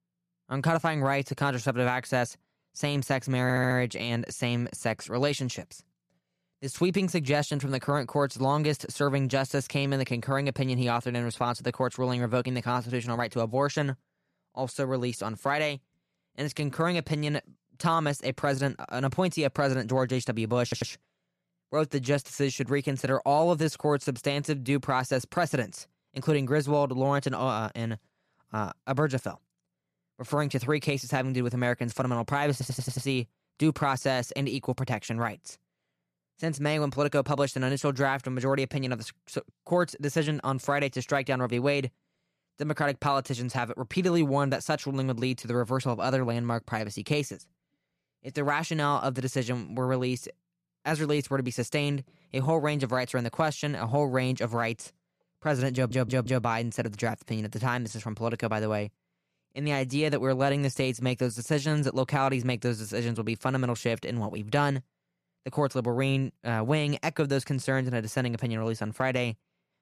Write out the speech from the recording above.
on codifying rights to contraceptive access, same sex marriage, and same sex relationships. The sweeping suggestion from the current court's longest serving justice came in the concurring opinion he authored in response to the court's ruling revoking the constitutional right to abortion, also released on Friday. In his concurring opinion, Thomas, a president, an appointee of President George H.W. Bush, wrote that justices should reconsider all of this court's substantive due process precedents, including Griswold, Lawrence, and, uh, and uh, Abergefell. Referring to three cases having to do with Americans' fundamental privacy, due process, and equal protection rights, since May, when Politico published an initial draft of majority opinion of the court's decision on Friday to strike down Roe v. Wade, Democratic politicians have it repeatedly warned that such ruling would lead to the reversal of other landmark privacy cases. If the rationale of the decision were released, as released were to be sustained, a whole range of rights are in the question. A whole range of rights, President Joe Biden said of the draft opinion at the time. This is from Politico, by the way in the idea that we're letting the states make those decisions, that localities make those decisions, will be a fundamental shift in what we've done. the court's liberal re- uh, wing echoed those concerns in a dissenting opinion release on friday,